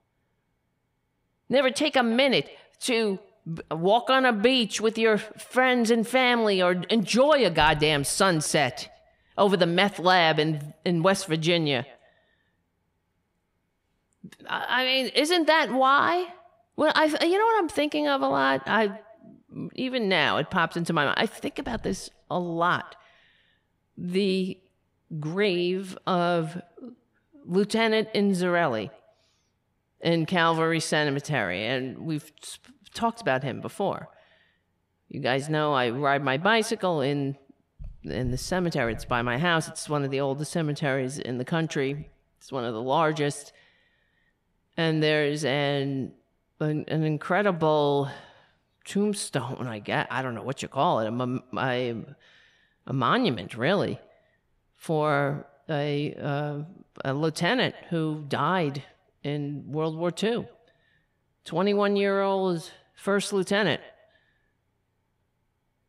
Never take a minute to b- walk on a beach with your friends and family, or enjoy a goddamn sunset over the meth lab in in West Virginia. I, I mean, isn't that why? Well, I you know what I'm thinking of a lot. I even now it pops into my mind. I think about this a lot. The grave of lieutenant inzarelli in calvary cemetery and we've sp- talked about him before you guys know i ride my bicycle in in the cemetery it's by my house it's one of the oldest cemeteries in the country it's one of the largest and there's an an, an incredible tombstone i get i don't know what you call it a, mom- I, a monument really for a, uh, a lieutenant who died in World War II 21-year-old first lieutenant